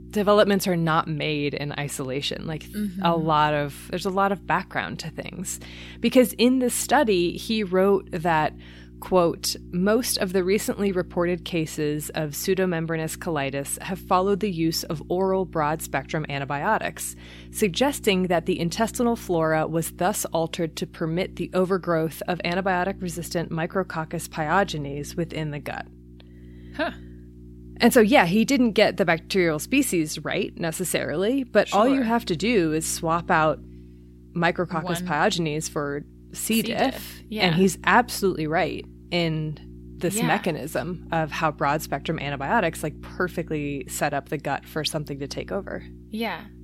developments are not made in isolation like mm-hmm. a lot of there's a lot of background to things because in the study he wrote that Quote, most of the recently reported cases of pseudomembranous colitis have followed the use of oral broad spectrum antibiotics, suggesting that the intestinal flora was thus altered to permit the overgrowth of antibiotic resistant Micrococcus pyogenes within the gut. Huh. And so, yeah, he didn't get the bacterial species right necessarily, but sure. all you have to do is swap out Micrococcus One. pyogenes for C. diff. Yeah. And he's absolutely right in this yeah. mechanism of how broad spectrum antibiotics like perfectly set up the gut for something to take over yeah